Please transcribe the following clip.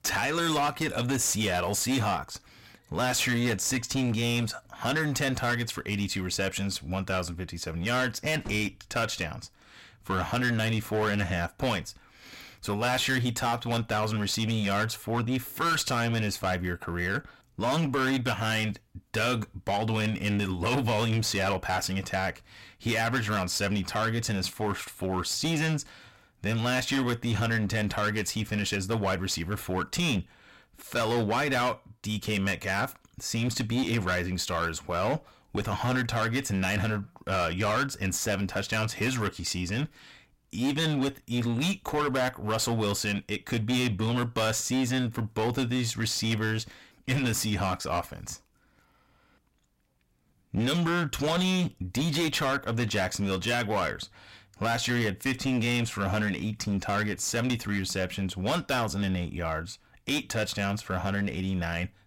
Tyler Lockett of the Seattle Seahawks. Last year he had 16 games, 110 targets for 82 receptions, 1,057 yards, and eight touchdowns. 194 and a half points. So last year, he topped 1,000 receiving yards for the first time in his five year career. Long buried behind Doug Baldwin in the low volume Seattle passing attack, he averaged around 70 targets in his first four seasons. Then last year, with the 110 targets, he finished as the wide receiver 14. Fellow wideout DK Metcalf. Seems to be a rising star as well, with 100 targets and 900 uh, yards and seven touchdowns his rookie season. Even with elite quarterback Russell Wilson, it could be a boomer bust season for both of these receivers in the Seahawks' offense. Number 20, DJ Chark of the Jacksonville Jaguars. Last year, he had 15 games for 118 targets, 73 receptions, 1,008 yards, eight touchdowns for 189.3.